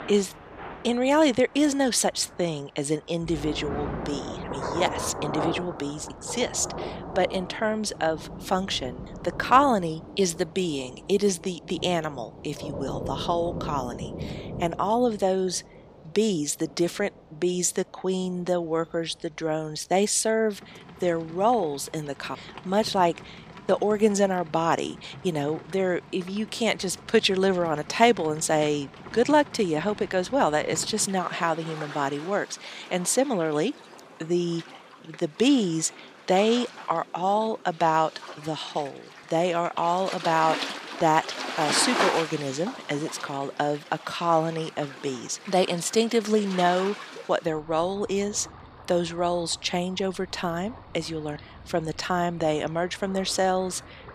is in reality there is no such thing as an individual bee i mean yes individual bees exist but in terms of function the colony is the being it is the the animal if you will the whole colony and all of those Bees, the different bees, the queen, the workers, the drones—they serve their roles in the co- much like the organs in our body. You know, there—if you can't just put your liver on a table and say, "Good luck to you, hope it goes well"—that it's just not how the human body works. And similarly, the the bees—they are all about the whole. They are all about. That uh, superorganism, as it's called, of a colony of bees. They instinctively know what their role is. Those roles change over time, as you'll learn from the time they emerge from their cells